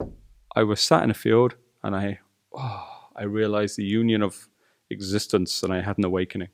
I was sat in a field, and I oh, I realized the union of existence and I had an awakening.